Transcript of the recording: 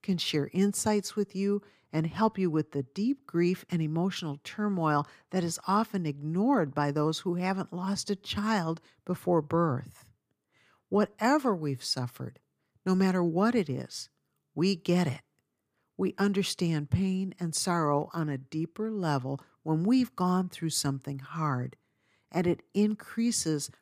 can share insights with you and help you with the deep grief and emotional turmoil that is often ignored by those who haven't lost a child before birth. Whatever we've suffered, no matter what it is, we get it. We understand pain and sorrow on a deeper level when we've gone through something hard, and it increases